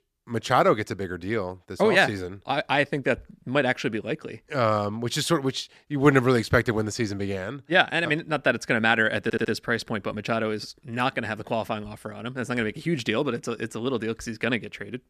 machado gets a bigger deal this oh, yeah. season I, I think that might actually be likely um, which is sort of, which you wouldn't have really expected when the season began yeah and i mean uh, not that it's going to matter at this price point but machado is not going to have the qualifying offer on him That's not going to make a huge deal but it's a, it's a little deal because he's going to get traded